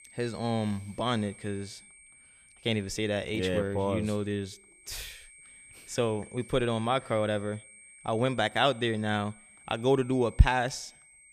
his um bonnet because i can't even say that h yeah, word pause. you know there's tch. so we put it on my car whatever i went back out there now i go to do a pass